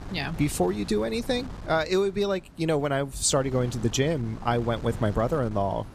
yeah. before you do anything uh, it would be like you know when i started going to the gym i went with my brother-in-law